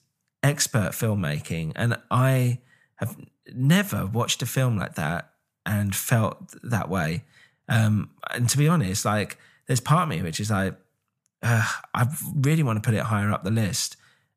expert filmmaking. And I have never watched a film like that and felt that way. Um, and to be honest, like there's part of me which is like, uh, I really want to put it higher up the list.